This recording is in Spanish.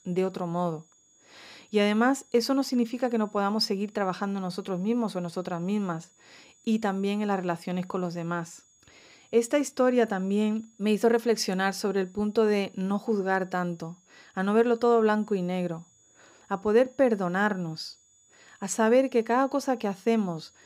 de otro modo y además eso no significa que no podamos seguir trabajando nosotros mismos o nosotras mismas y también en las relaciones con los demás esta historia también me hizo reflexionar sobre el punto de no juzgar tanto a no verlo todo blanco y negro a poder perdonarnos a saber que cada cosa que hacemos